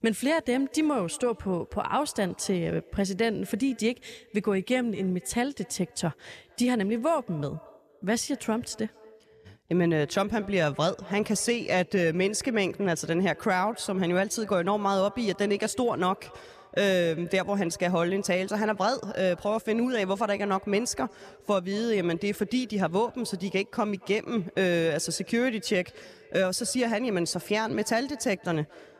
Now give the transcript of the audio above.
Men flere af dem, de må jo stå på, på afstand til præsidenten, fordi de ikke vil gå igennem en metaldetektor. De har nemlig våben med. Hvad siger Trump til det? Jamen, Trump han bliver vred. Han kan se, at menneskemængden, altså den her crowd, som han jo altid går enormt meget op i, at den ikke er stor nok. Øh, der hvor han skal holde en tale så han er bred, øh, prøver at finde ud af hvorfor der ikke er nok mennesker for at vide, jamen det er fordi de har våben, så de kan ikke komme igennem øh, altså security check øh, og så siger han, jamen så fjern metaldetekterne